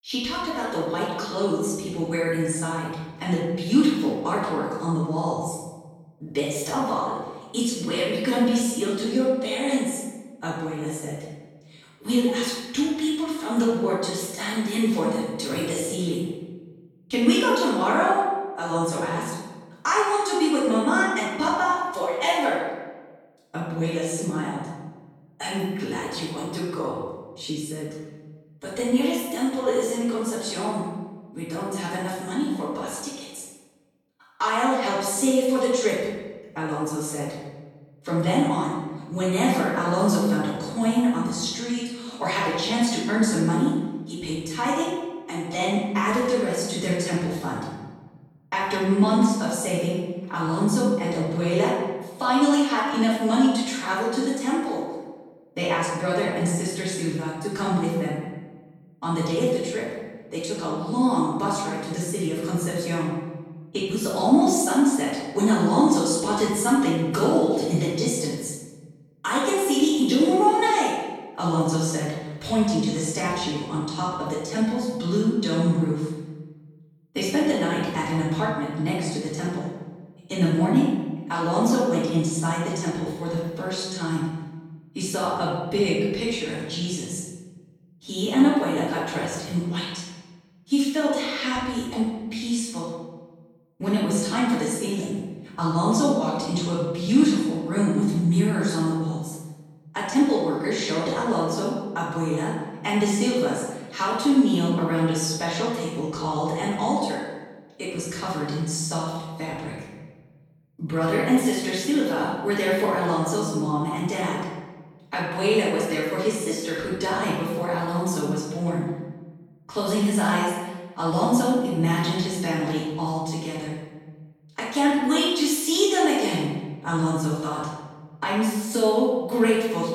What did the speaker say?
She talked about the white clothes people wear inside and the beautiful artwork on the walls. Best of all, it's where you can be sealed to your parents, Abuela said. We'll ask two people from the ward to stand in for them during the sealing. Can we go tomorrow? Alonso asked. I want to be with mama and papa forever. Abuela smiled. I'm glad you want to go, she said. But the nearest temple is in Concepción. We don't have enough money for bus tickets. I'll help save for the trip, Alonso said. From then on, whenever Alonso found a coin on the street or had a chance to earn some money, he paid tithing and then added the rest to their temple fund. After months of saving, Alonso and Abuela finally had enough money to travel to the temple. They asked brother and sister Silva to come with them. On the day of the trip, they took a long bus ride to the city of Concepcion. It was almost sunset when Alonso spotted something gold in the distance. I can see the angel Moroni, Alonso said, pointing to the statue on top of the temple's blue dome roof. They spent the night at an apartment next to the temple. In the morning, Alonso went inside the temple for the first time. He saw a big picture of Jesus. He and Abuela got dressed in white. He felt happy and peaceful. When it was time for the ceiling, Alonso walked into a beautiful room with mirrors on the walls. A temple worker showed Alonso, Abuela, and the Silvas how to kneel around a special table called an altar. It was covered in soft fabric. Brother and sister Silva were there for Alonso's mom and dad. Abuela was there for his sister, who died before Alonso was born. Closing his eyes, Alonso imagined his family all together. I can't wait to see them again, Alonso thought. I'm so grateful